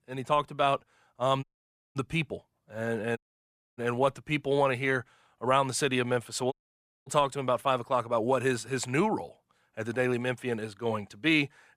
And he talked about um, the people and, and, and what the people want to hear around the city of Memphis. So we'll talk to him about 5 o'clock about what his, his new role at the Daily Memphian, is going to be.